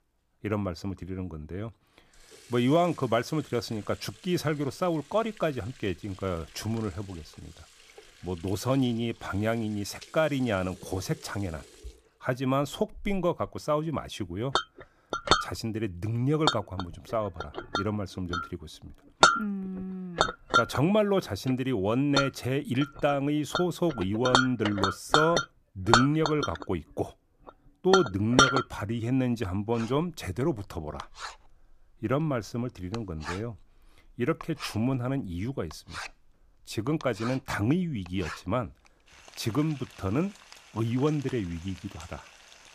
이런 말씀을 드리는 건데요 뭐 이왕 그 말씀을 드렸으니까 죽기 살기로 싸울 거리까지 함께 지금까지 주문을 해 보겠습니다 뭐 노선이니 방향이니 색깔이니 하는 고색 장연한 하지만 속빈 거 갖고 싸우지 마시고요 자신들의 능력을 갖고 한번 좀 싸워 봐라 이런 말씀을 좀 드리고 있습니다 음... 자 정말로 자신들이 원내 제1당의 소속 의원들로서 능력을 갖고 있고 또 능력을 발휘했는지 한번 좀 제대로 붙어보라. 이런 말씀을 드리는 건데요. 이렇게 주문하는 이유가 있습니다. 지금까지는 당의 위기였지만 지금부터는 의원들의 위기이기도 하다.